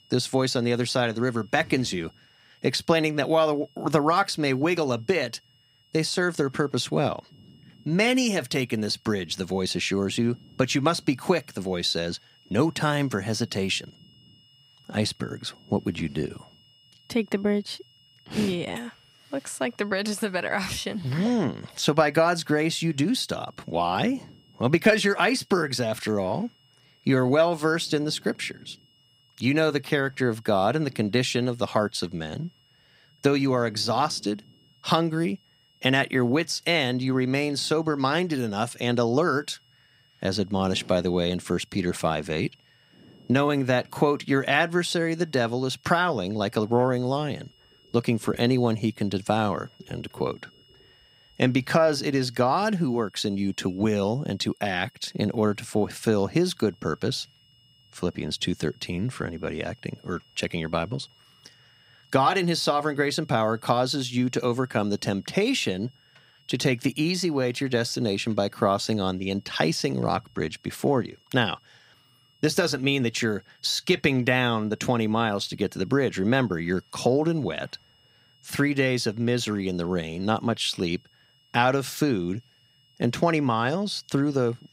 this voice on the other side of the river beckons you, explaining that while the rocks may wiggle a bit, they serve their purpose well. Many have taken this bridge, the voice assures you, but you must be quick, the voice says no time for hesitation icebergs what would you do take the bridge yeah looks like the bridge is a better option mm. so by god's grace you do stop why well because you're icebergs after all you're well versed in the scriptures. you know the character of god and the condition of the hearts of men though you are exhausted hungry and at your wit's end you remain sober minded enough and alert as admonished by the way in 1 peter 5 8 knowing that quote your adversary the devil is prowling like a roaring lion looking for anyone he can devour and quote and because it is god who works in you to will and to act in order to fulfill his good purpose philippians 2.13, for anybody acting or checking your bibles god in his sovereign grace and power causes you to overcome the temptation. To take the easy way to your destination by crossing on the enticing rock bridge before you, now, this doesn't mean that you're skipping down the 20 miles to get to the bridge. Remember, you're cold and wet, three days of misery in the rain, not much sleep, out of food, and 20 miles through the